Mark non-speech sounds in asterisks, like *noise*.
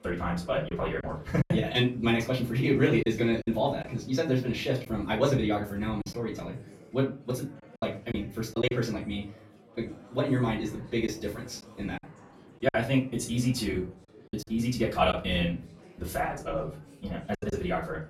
30 times, but you'll probably hear it more. *laughs* yeah. And my next question for you really is gonna involve that because you said there's been a shift from I was a videographer, now I'm a storyteller. What what's the like i mean for a lay person like me like what in your mind is the biggest difference in that yeah i think it's easy to it's easy to get caught up in the fads of you know as a, as a videographer